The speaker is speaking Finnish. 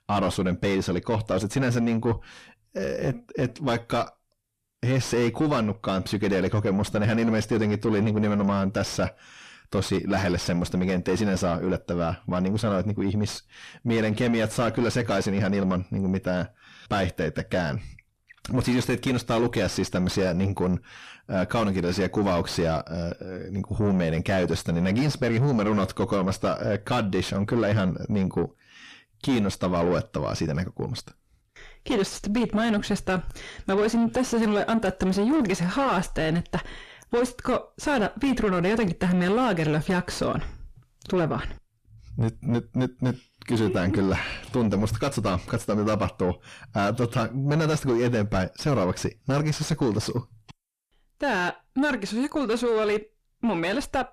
oli peisi että sinänsä niin kuin, et, et vaikka Hesse ei kuvannutkaan psykedeelikokemusta, niin hän ilmeisesti jotenkin tuli niin kuin nimenomaan tässä tosi lähelle semmoista, mikä nyt ei sinne saa yllättävää, vaan niin kuin sanoit, että niin ihmismielen kemiat saa kyllä sekaisin ihan ilman niin kuin mitään päihteitäkään. Mutta siis jos teitä kiinnostaa lukea siis tämmöisiä niin kaunokirjallisia kuvauksia niin kuin huumeiden käytöstä, niin nämä Ginsbergin huumerunat kokoelmasta Kaddish on kyllä ihan niin kuin, kiinnostavaa luettavaa siitä näkökulmasta. Kiitos tästä Beat-mainoksesta. Mä voisin tässä sinulle antaa tämmöisen julkisen haasteen, että Voisitko saada Viitrunouden jotenkin tähän meidän Lagerlöf-jaksoon tulevaan? Nyt, nyt, nyt, nyt kysytään kyllä tuntemusta. Katsotaan, katsotaan mitä tapahtuu. Äh, tota, mennään tästä kuitenkin eteenpäin. Seuraavaksi Narkissus ja kultasuu. Tämä Narkissus ja kultasuu oli mun mielestä